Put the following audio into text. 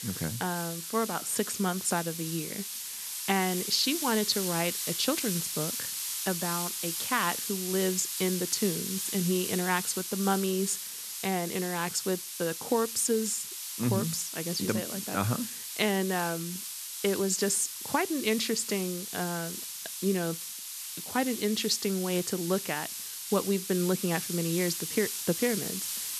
okay. uh, for about six months out of the year. And she wanted to write a children's book about a cat who lives in the tombs and he interacts with the mummies and interacts with the corpses corpse, mm-hmm. I guess you say it like that. Uh-huh. And um it was just quite an interesting um you know th- quite an interesting way to look at what we've been looking at for many years the pir- the pyramids.